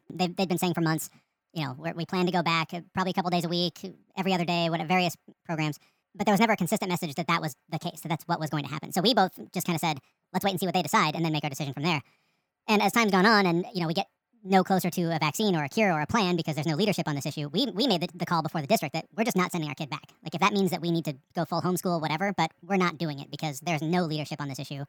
They've, they'd been saying for months, you know, we're, we plan to go back probably a couple of days a week, every other day, whatever, various programs. But there was never a consistent message that that was the case, that that's what was going to happen. So we both just kind of said, let's wait and see what they decide and then make our decision from there. And as time's gone on and, you know, we get no closer to a vaccine or a cure or a plan because there's no leadership on this issue. We we made the the call before the district that we're just not sending our kid back. Like if that means that we need to go full homeschool whatever, but we're not doing it because there's no leadership on this issue